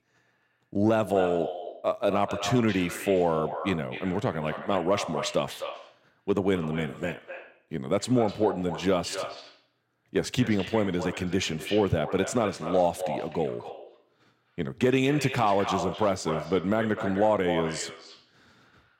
level. Uh, an opportunity for, you know, I mean, we're talking like Mount Rushmore stuff with a win in the main event. You know, that's more important than just, yes, keeping employment is a condition for that, but it's not as lofty a goal. You know, getting into college is impressive, but magna cum laude is